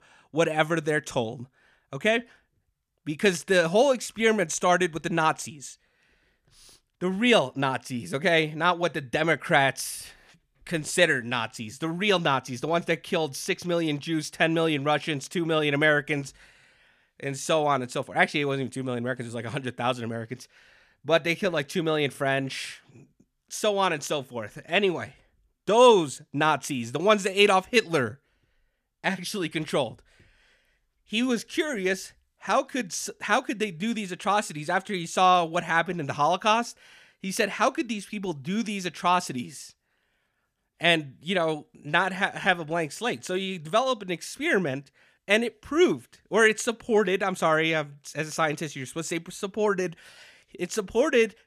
whatever they're told okay because the whole experiment started with the nazis the real nazis okay not what the democrats consider nazis the real nazis the ones that killed 6 million jews 10 million russians 2 million americans and so on and so forth actually it wasn't even 2 million americans it was like 100000 americans but they killed like 2 million french so on and so forth anyway those nazis the ones that adolf hitler actually controlled he was curious how could how could they do these atrocities after he saw what happened in the holocaust he said how could these people do these atrocities and you know not ha- have a blank slate so he developed an experiment and it proved or it supported, I'm sorry, I'm, as a scientist you're supposed to say supported. It supported